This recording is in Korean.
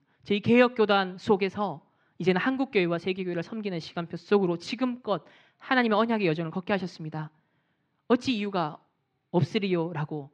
저희 개혁교단 속에서 이제는 한국교회와 세계교회를 섬기는 시간표 속으로 지금껏 하나님의 언약의 여정을 걷게 하셨습니다. 어찌 이유가 없으리요? 라고